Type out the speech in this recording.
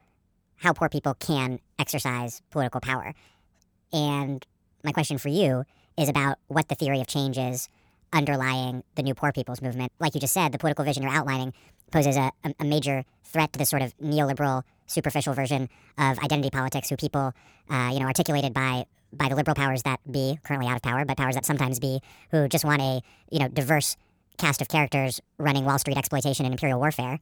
how poor people can exercise political power. And my question for you is about what the theory of change is underlying the new poor people's movement. Like you just said, the political vision you're outlining poses a a, a major. Threat to this sort of neoliberal, superficial version of identity politics, who people, uh, you know, articulated by by the liberal powers that be currently out of power, but powers that sometimes be, who just want a, you know, diverse cast of characters running Wall Street exploitation and imperial warfare.